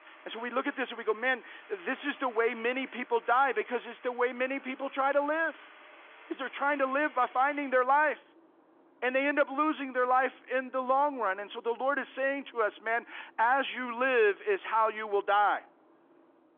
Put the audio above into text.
and so we look at this and we go man this is the way many people die because it's the way many people try to live is they're trying to live by finding their life and they end up losing their life in the long run and so the lord is saying to us man as you live is how you will die